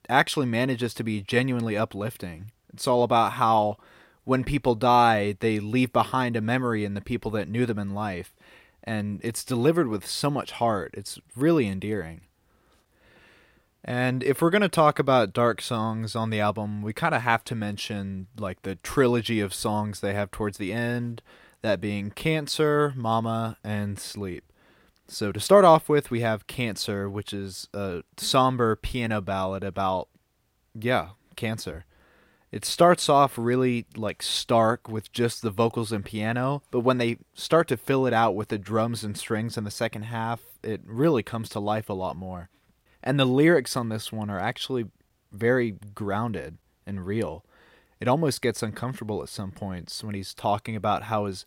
actually manages to be genuinely uplifting. It's all about how when people die they leave behind a memory in the people that knew them in life and it's delivered with so much heart it's really endearing. And if we're going to talk about dark songs on the album we kind of have to mention like the trilogy of songs they have towards the end that being Cancer, Mama and Sleep. So to start off with we have Cancer which is a somber piano ballad about yeah, cancer. It starts off really like stark with just the vocals and piano, but when they start to fill it out with the drums and strings in the second half, it really comes to life a lot more. And the lyrics on this one are actually very grounded and real. It almost gets uncomfortable at some points when he's talking about how his